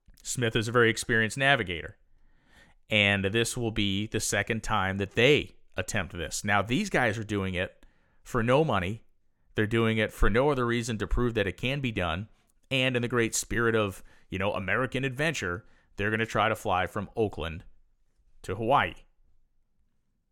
Smith is a very experienced navigator, and this will be the second time that they attempt this. Now these guys are doing it for no money. They're doing it for no other reason to prove that it can be done, and in the great spirit of you know American adventure. They're going to try to fly from Oakland to Hawaii.